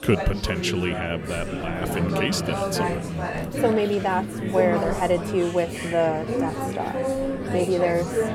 could potentially have that laugh encased in it somehow so maybe that's where they're headed to with the death star maybe there's